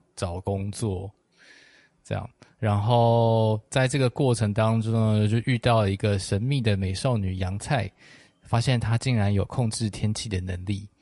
找工作。这样，然后在这个过程当中呢，就遇到了一个神秘的美少女洋菜，发现她竟然有控制天气的能力